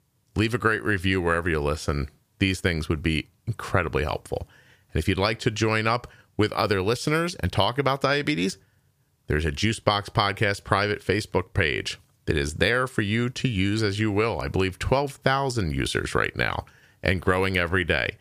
leave a great review wherever you listen. These things would be incredibly helpful. And if you'd like to join up with other listeners and talk about diabetes, there's a Juicebox Podcast private Facebook page that is there for you to use as you will. I believe 12,000 users right now and growing every day.